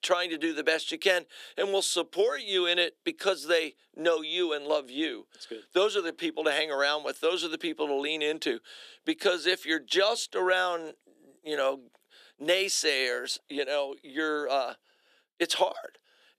trying to do the best you can and will support you in it because they know you and love you. That's good. Those are the people to hang around with. Those are the people to lean into because if you're just around, you know, naysayers, you know, you're uh it's hard